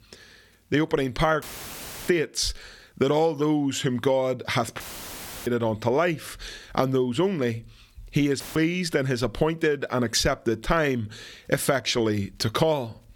The opening paragraph states that all those whom God hath predestinated unto life, and those only, he is pleased in his appointed and accepted time effectually to call.